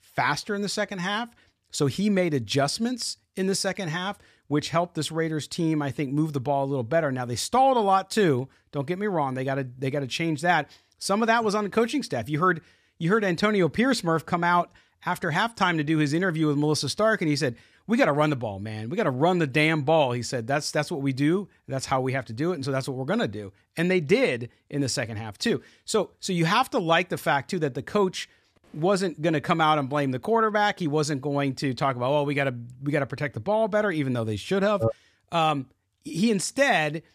faster in the second half. So he made adjustments in the second half, which helped this Raiders team I think move the ball a little better. Now they stalled a lot too. Don't get me wrong, they got to they gotta change that. Some of that was on the coaching staff. You heard, you heard Antonio Pierce Murph come out after halftime to do his interview with Melissa Stark, and he said, "We got to run the ball, man. We got to run the damn ball." He said, "That's that's what we do. That's how we have to do it, and so that's what we're going to do." And they did in the second half too. So, so you have to like the fact too that the coach wasn't going to come out and blame the quarterback. He wasn't going to talk about, "Oh, we got we got to protect the ball better," even though they should have. Um, he instead.